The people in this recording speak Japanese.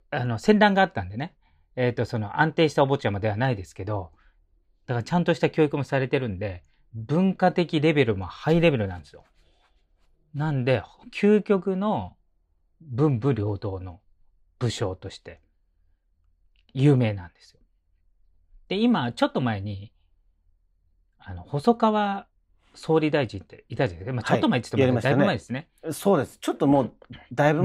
あの、戦乱があったんでね。えっ、ー、と、その安定したお坊ちゃまではないですけど、だからちゃんとした教育もされてるんで、文化的レベルもハイレベルなんですよ。なんで、究極の文武両道の武将として有名なんですよ。で、今、ちょっと前に、あの、細川、総理大臣っていたじゃないですか、はいまあ、ちょっと前っ,て言ってもう、ね、だいぶ前ですね。そうですちょっともうだいぶ